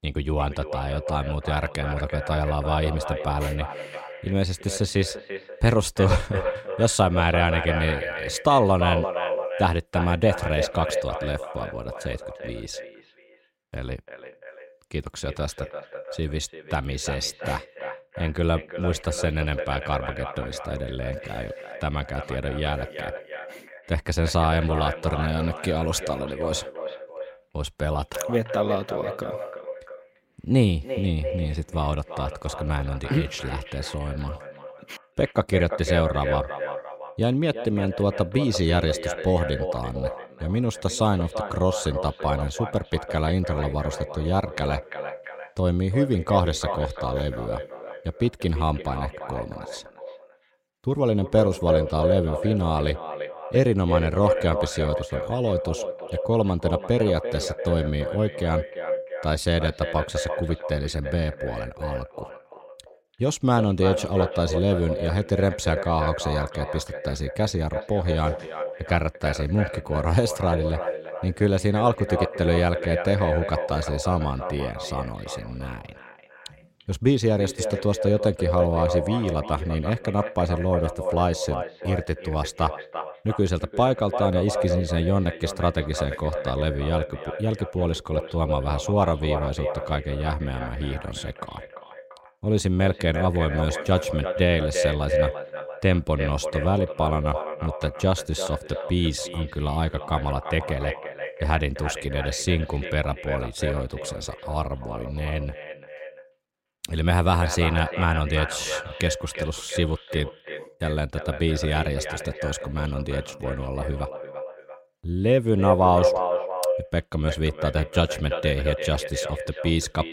niin juonta tai jotain muuta järkeä, muuta kuin että ajellaan vaan ihmisten päälle, niin ilmeisesti se siis perustuu jossain määrin ainakin niin Stallonen tähdittämään Death Race 2000 leffa vuodat 1975. Eli kiitoksia tästä sivistämisestä. En kyllä muista sen enempää karmakettonista edelleenkään tämänkään tiedon jälkeen. Ehkä sen saa emulaattorina jonnekin alustalle niin voisi Vois pelata. Viettää laatuaikaa. Niin, niin, niin. Sitten vaan odottaa, että koska mä en the Edge lähtee soimaan. Pekka kirjoitti seuraavaa. Jäin miettimään tuota järjestyspohdintaanne Ja minusta Sign of the Crossin tapainen superpitkällä introlla varustettu järkäle toimii hyvin kahdessa kohtaa levyä. Ja pitkin hampain ehkä kolmannessa. Turvallinen perusvalinta on levyn finaali, erinomainen rohkeampi sijoitus on aloitus ja kolmantena periaatteessa toimii oikean tai CD-tapauksessa kuvitteellisen B-puolen alku. Jos Man on the Edge aloittaisi levyn ja heti rempseän kaahauksen jälkeen pistettäisiin käsijarru pohjaan ja kärrättäisiin munkkikuoro estraadille, niin kyllä siinä alkutykittelyn jälkeen teho hukattaisiin saman tien, sanoisin näin. Jos biisijärjestöstä tuosta jotenkin haluaisi viilata, niin ehkä nappaisin Lord of the Fliesin irti tuosta nykyiseltä paikaltaan ja iskisin sen jonnekin strategiseen kohtaan levy levyjälkipu- jälkipuoliskolle tuomaan vähän suoraviivaisuutta kaiken jähmeämmän hiihdon sekaan. Olisin melkein avoin myös Judgment Daylle sellaisena tempon välipalana, mutta Justice of the Peace on kyllä aika kamala tekele ja hädin tuskin edes sinkun peräpuoli sijoituksensa arvoinen. Eli mehän vähän siinä, mä en ole tiedä, tsch, keskustelussa sivuttiin jälleen tätä biisijärjestystä, että olisiko mä on the Edge voinut olla hyvä levynavaus. Ja Pekka myös viittaa tähän Judgment Day ja Justice of the Peace